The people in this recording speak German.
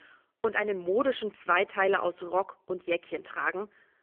und einen modischen Zweiteiler aus Rock und Jäckchen tragen.